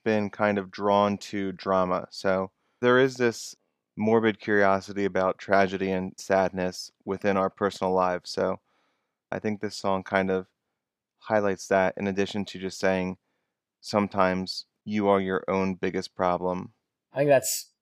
been kind of drawn to drama. So there is this morbid curiosity about tragedy and sadness within our personal lives. So I think this song kind of highlights that in addition to just saying, sometimes you are your own biggest problem. I think that's